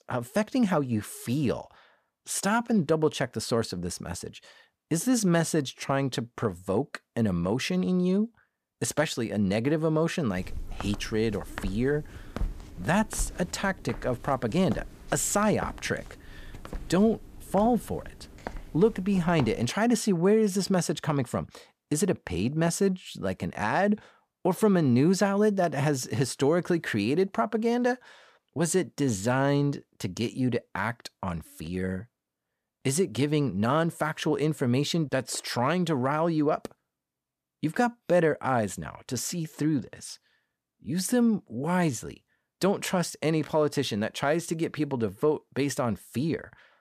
affecting how you feel, stop and double check the source of this message. Is this message trying to provoke an emotion in you? especially a negative emotion like hatred or fear that's a tactic of propaganda a psyop trick don't fall for it look behind it and try to see where is this message coming from is it a paid message like an ad or from a news outlet that has historically created propaganda was it designed to get you to act on fear is it giving non-factual information that's trying to rile you up You've got better eyes now to see through this. Use them wisely. Don't trust any politician that tries to get people to vote based on fear.